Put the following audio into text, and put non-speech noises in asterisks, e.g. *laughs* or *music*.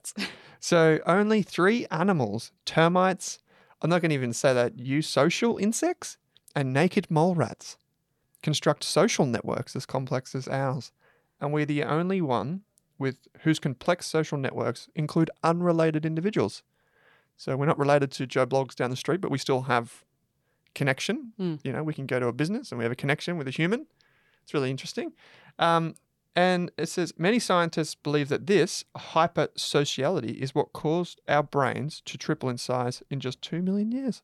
*laughs* so only three animals, termites, I'm not gonna even say that, you social insects and naked mole rats construct social networks as complex as ours. And we're the only one with whose complex social networks include unrelated individuals. So we're not related to Joe Blogs down the street, but we still have connection. Mm. You know, we can go to a business and we have a connection with a human. It's really interesting. Um and it says, many scientists believe that this hyper sociality is what caused our brains to triple in size in just two million years.